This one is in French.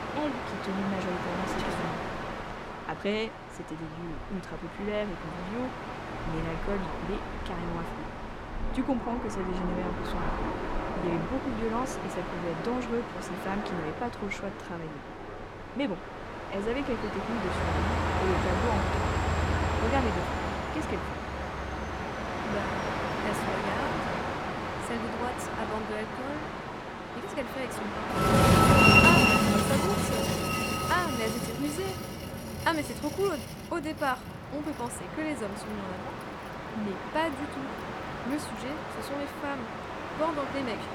elles qui tenaient majoritairement ces cabarets. Après, c'était des lieux ultra populaires et conviviaux, mais l'alcool y coulait carrément à flot. Tu comprends que ça dégénérait un peu souvent. Il y avait beaucoup de violence et ça pouvait être dangereux pour ces femmes qui n'avaient pas trop le choix de travailler. Mais bon, elles avaient quelques techniques de survie et le tableau en montre une. Regarde les deux femmes, qu'est-ce qu'elles font Ben, bah, elles se regardent. Celle de droite apporte de l'alcool. Mais qu'est-ce qu'elle fait avec son bras Ah, mais elle lui vole sa bourse Ah, mais elles étaient rusées Ah, mais c'est trop cool au départ On peut penser que les hommes sont mis en avant, mais pas du tout Le sujet, ce sont les femmes pendant que les mecs